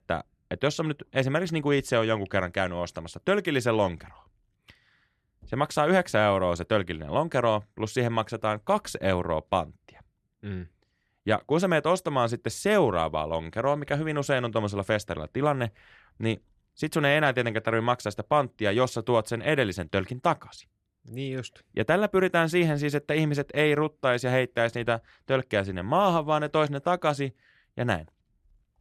että jos on nyt esimerkiksi niin kuin itse on jonkun kerran käynyt ostamassa tölkillisen lonkero. Se maksaa 9 euroa se tölkillinen lonkero, plus siihen maksetaan 2 euroa panttia. Mm. Ja kun sä menet ostamaan sitten seuraavaa lonkeroa, mikä hyvin usein on tuommoisella festerillä tilanne, niin sit sun ei enää tietenkään tarvitse maksaa sitä panttia, jos sä tuot sen edellisen tölkin takaisin. Niin Ja tällä pyritään siihen siis, että ihmiset ei ruttaisi ja heittäisi niitä tölkkejä sinne maahan, vaan ne toisi ne takaisin ja näin.